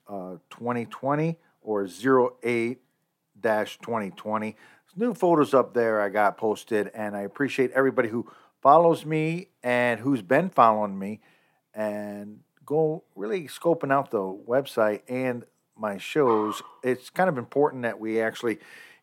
or 08 2020. New photos up there I got posted, and I appreciate everybody who follows me and who's been following me and go really scoping out the website and my shows. It's kind of important that we actually